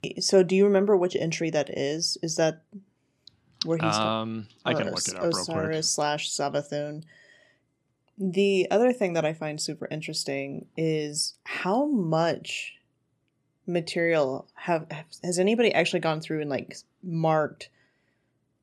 So do you remember which entry that is? Is that where he's? Um, to- I can look a, it up Osiris real quick. slash Savathun. The other thing that I find super interesting is how much material have has anybody actually gone through and like marked